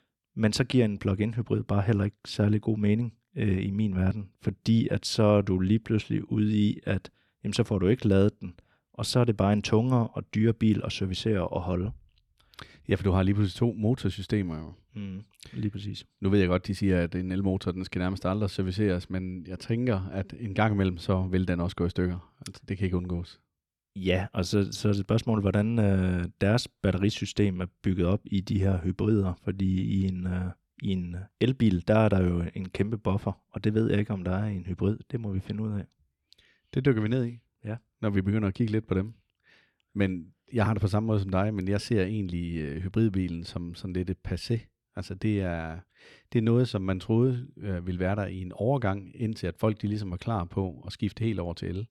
Men så giver en plug-in-hybrid bare heller ikke særlig god mening i min verden, fordi at så er du lige pludselig ude i, at... Jamen, så får du ikke lavet den, og så er det bare en tungere og dyrere bil at servicere og holde. Ja, for du har lige pludselig to motorsystemer jo. Mm, lige præcis. Nu ved jeg godt, de siger, at en elmotor den skal nærmest aldrig serviceres, men jeg tænker, at en gang imellem, så vil den også gå i stykker. Altså, det kan ikke undgås. Ja, og så, så er det et spørgsmål, hvordan øh, deres batterisystem er bygget op i de her hybrider, fordi i en, øh, i en elbil, der er der jo en kæmpe buffer, og det ved jeg ikke, om der er i en hybrid. Det må vi finde ud af. Det dykker vi ned i, ja. når vi begynder at kigge lidt på dem. Men jeg har det på samme måde som dig, men jeg ser egentlig uh, hybridbilen som sådan lidt et passé. Altså det er, det er noget, som man troede vil uh, ville være der i en overgang, indtil at folk de ligesom var klar på at skifte helt over til el.